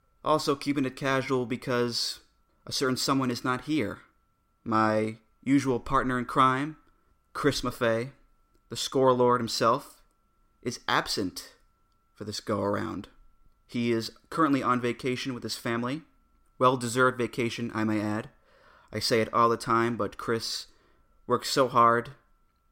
Also, keeping it casual because a certain someone is not here. My usual partner in crime, Chris Maffey, the score lord himself, is absent for this go around. He is currently on vacation with his family. Well-deserved vacation, I may add. I say it all the time, but Chris works so hard